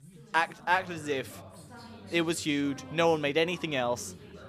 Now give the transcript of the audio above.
act act as if it was huge. No one made anything else, and